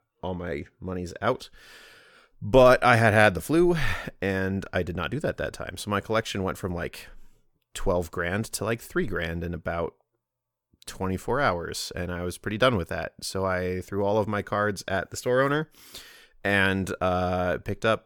all my monies out. But I had had the flu and I did not do that that time. So my collection went from like 12 grand to like 3 grand in about 24 hours. And I was pretty done with that. So I threw all of my cards at the store owner. And uh, picked up